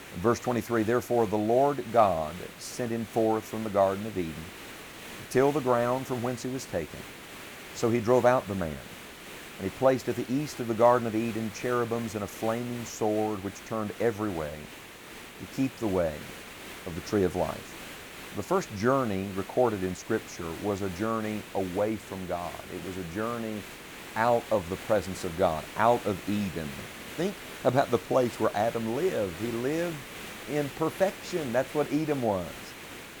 Verse 23: Therefore, the Lord God sent him forth from the Garden of Eden to till the ground from whence he was taken. So he drove out the man, and he placed at the east of the Garden of Eden cherubims and a flaming sword which turned every way to keep the way of the tree of life. The first journey recorded in Scripture was a journey away from God, it was a journey out of the presence of God, out of Eden. Think about the place where Adam lived. He lived in perfection. That's what Edom was.